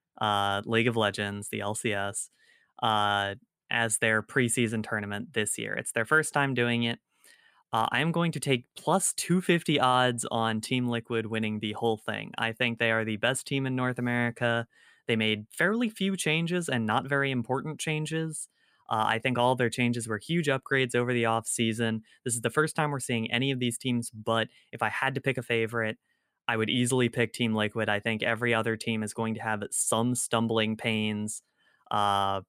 uh, League of Legends, the LCS, uh, as their preseason tournament this year. It's their first time doing it. Uh, I am going to take plus 250 odds on Team Liquid winning the whole thing. I think they are the best team in North America. They made fairly few changes and not very important changes. Uh, i think all their changes were huge upgrades over the offseason this is the first time we're seeing any of these teams but if i had to pick a favorite i would easily pick team liquid i think every other team is going to have some stumbling pains uh,